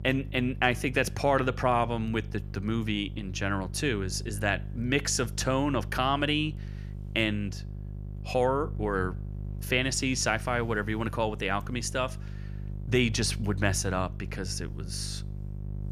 And and I think that's part of the problem with the, the movie in general too, is is that mix of tone of comedy and horror or fantasy, sci-fi, whatever you want to call it with the alchemy stuff, they just would mess it up because it was